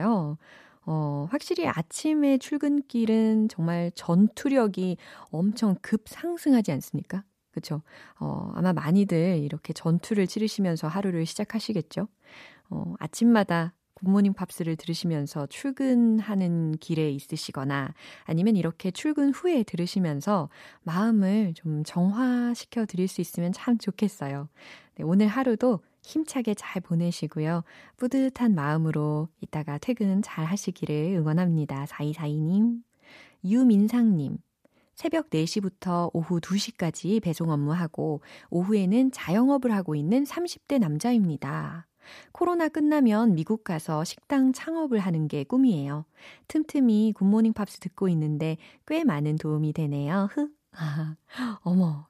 어, 확실히 아침에 출근길은 정말 전투력이 엄청 급상승하지 않습니까? 그쵸? 어, 아마 많이들 이렇게 전투를 치르시면서 하루를 시작하시겠죠? 어, 아침마다 굿모닝 팝스를 들으시면서 출근하는 길에 있으시거나 아니면 이렇게 출근 후에 들으시면서 마음을 좀 정화시켜 드릴 수 있으면 참 좋겠어요. 네, 오늘 하루도 힘차게 잘 보내시고요. 뿌듯한 마음으로 이따가 퇴근 잘 하시기를 응원합니다. 4242님 유민상님 새벽 4시부터 오후 2시까지 배송 업무하고 오후에는 자영업을 하고 있는 30대 남자입니다. 코로나 끝나면 미국 가서 식당 창업을 하는 게 꿈이에요. 틈틈이 굿모닝 팝스 듣고 있는데 꽤 많은 도움이 되네요. 흐. 어머